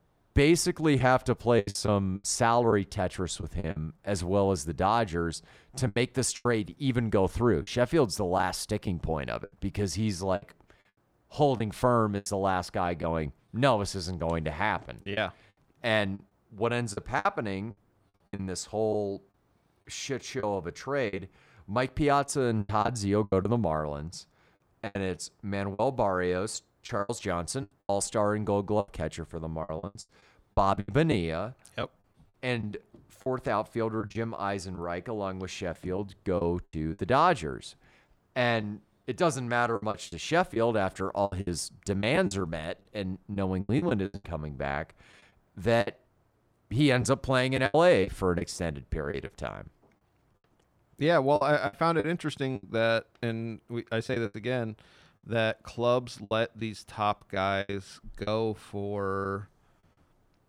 basically have to play some salary Tetris with him as well as the Dodgers to make this trade even go through. Sheffield's the last sticking point of it because he's like holding firm as the last guy going, No, this isn't going to happen. Yeah. And what ends up happening in this whole shit show of a trade, Mike Piazza and Todd Zio go to the Marlins, and it's Manuel Barrios charles johnson all-star and gold glove catcher for the marlins bobby benia yep. and fourth outfielder jim eisenreich along with sheffield go to the dodgers and it doesn't matter much to sheffield after all his demands are met and knowing leland isn't coming back that he ends up playing in la for an extended period of time yeah well i found it interesting that and in, i say this again that clubs let these top guys go for